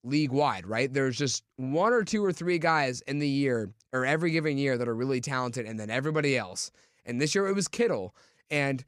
league wide, right? There's just one or two or three guys in the year or every given year that are really talented, and then everybody else. And this year it was Kittle. And